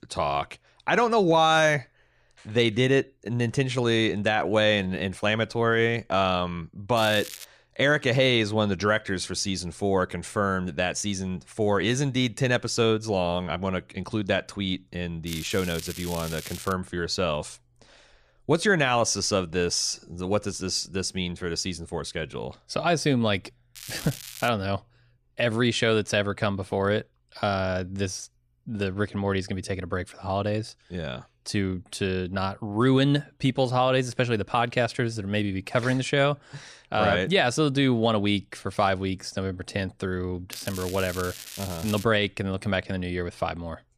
talk i don't know why they did it intentionally in that way and inflammatory um, but erica hayes one of the directors for season four confirmed that season four is indeed 10 episodes long i want to include that tweet in the show notes if you want to confirm for yourself What's your analysis of this? What does this this mean for the season four schedule? So I assume like I don't know every show that's ever come before it. Uh, this the Rick and Morty is gonna be taking a break for the holidays. Yeah, to to not ruin people's holidays, especially the podcasters that are maybe be covering the show. right. uh, yeah, so they'll do one a week for five weeks, November tenth through December whatever, uh-huh. and they'll break and they'll come back in the new year with five more.